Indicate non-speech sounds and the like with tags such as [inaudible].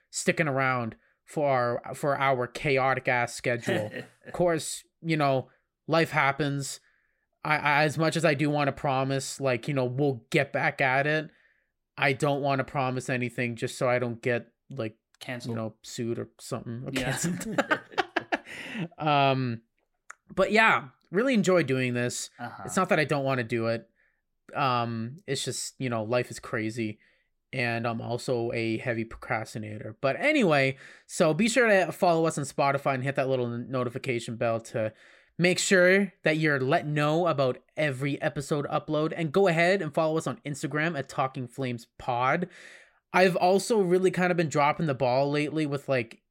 sticking around for our, for our chaotic ass schedule [laughs] of course you know life happens i, I as much as i do want to promise like you know we'll get back at it i don't want to promise anything just so i don't get like canceled you know sued or something or yeah. [laughs] [laughs] um but yeah really enjoy doing this uh-huh. it's not that i don't want to do it um it's just you know life is crazy and I'm also a heavy procrastinator, but anyway. So be sure to follow us on Spotify and hit that little notification bell to make sure that you're let know about every episode upload. And go ahead and follow us on Instagram at Talking Flames Pod. I've also really kind of been dropping the ball lately with like